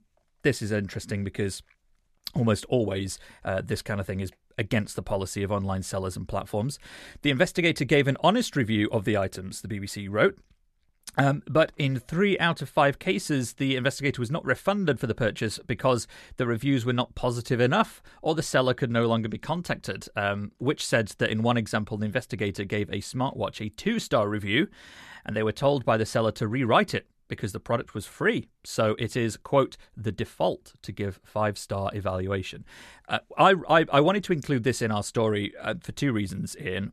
this is interesting because almost always uh, this kind of thing is Against the policy of online sellers and platforms. The investigator gave an honest review of the items, the BBC wrote. Um, but in three out of five cases, the investigator was not refunded for the purchase because the reviews were not positive enough or the seller could no longer be contacted. Um, which said that in one example, the investigator gave a smartwatch a two star review and they were told by the seller to rewrite it because the product was free, so it is quote the default to give five star evaluation uh, I, I I wanted to include this in our story uh, for two reasons in